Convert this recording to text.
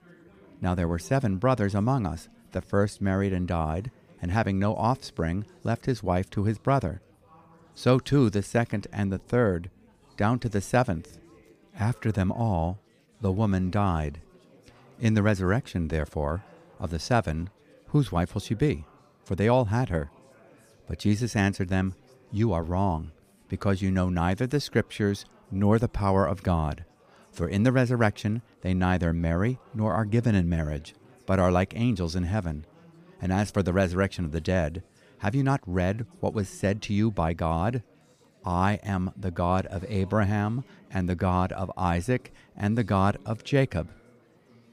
Now there were seven brothers among us. The first married and died, and having no offspring, left his wife to his brother. So too the second and the third, down to the seventh. After them all, the woman died. In the resurrection, therefore, of the seven, whose wife will she be? For they all had her. But Jesus answered them, You are wrong. Because you know neither the Scriptures nor the power of God. For in the resurrection they neither marry nor are given in marriage, but are like angels in heaven. And as for the resurrection of the dead, have you not read what was said to you by God? I am the God of Abraham, and the God of Isaac, and the God of Jacob.